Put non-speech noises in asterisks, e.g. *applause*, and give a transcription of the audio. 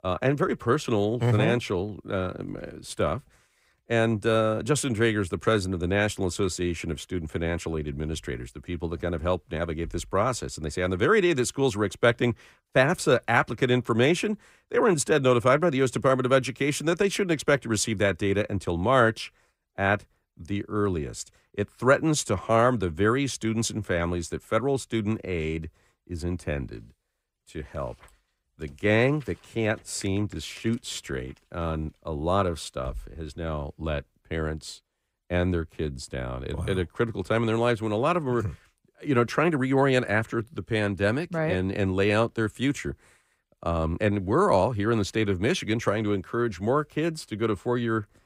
uh, and very personal mm-hmm. financial uh, stuff and uh, Justin Drager is the president of the National Association of Student Financial Aid Administrators, the people that kind of help navigate this process. And they say on the very day that schools were expecting FAFSA applicant information, they were instead notified by the U.S. Department of Education that they shouldn't expect to receive that data until March at the earliest. It threatens to harm the very students and families that federal student aid is intended to help. The gang that can't seem to shoot straight on a lot of stuff has now let parents and their kids down wow. at, at a critical time in their lives when a lot of them are, *laughs* you know, trying to reorient after the pandemic right. and, and lay out their future. Um, and we're all here in the state of Michigan trying to encourage more kids to go to four-year